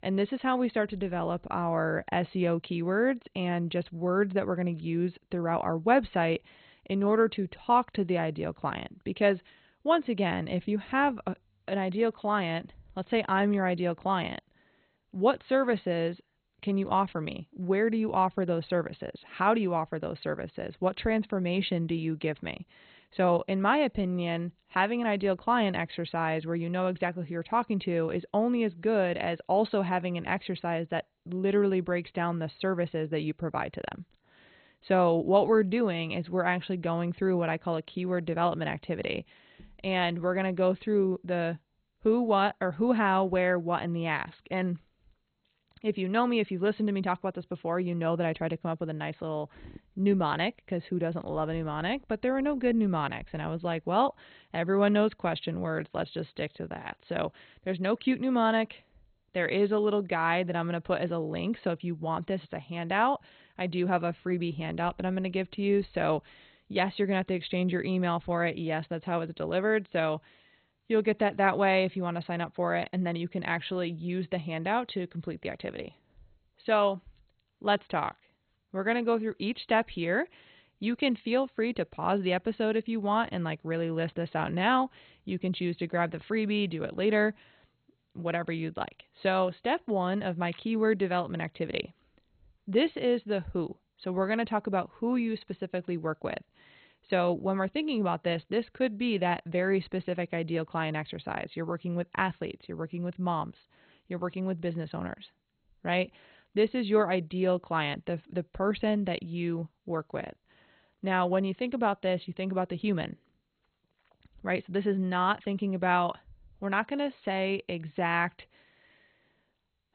And this is how we start to develop our SEO keywords and just words that we're going to use throughout our website in order to talk to the ideal client. Because, once again, if you have a, an ideal client, let's say I'm your ideal client, what services? can you offer me where do you offer those services how do you offer those services what transformation do you give me so in my opinion having an ideal client exercise where you know exactly who you're talking to is only as good as also having an exercise that literally breaks down the services that you provide to them so what we're doing is we're actually going through what I call a keyword development activity and we're going to go through the who what or who how where what and the ask and if you know me if you've listened to me talk about this before you know that i tried to come up with a nice little mnemonic because who doesn't love a mnemonic but there were no good mnemonics and i was like well everyone knows question words let's just stick to that so there's no cute mnemonic there is a little guide that i'm going to put as a link so if you want this as a handout i do have a freebie handout that i'm going to give to you so yes you're going to have to exchange your email for it yes that's how it's delivered so You'll get that that way if you want to sign up for it. And then you can actually use the handout to complete the activity. So let's talk. We're going to go through each step here. You can feel free to pause the episode if you want and like really list this out now. You can choose to grab the freebie, do it later, whatever you'd like. So, step one of my keyword development activity this is the who. So, we're going to talk about who you specifically work with. So, when we're thinking about this, this could be that very specific ideal client exercise. You're working with athletes, you're working with moms, you're working with business owners, right? This is your ideal client, the, the person that you work with. Now, when you think about this, you think about the human, right? So, this is not thinking about, we're not gonna say exact.